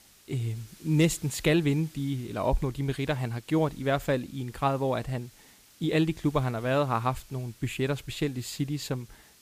øh, næsten skal vinde de eller opnå de meritter, han har gjort, i hvert fald i en grad, hvor at han i alle de klubber, han har været, har haft nogle budgetter, specielt i City, som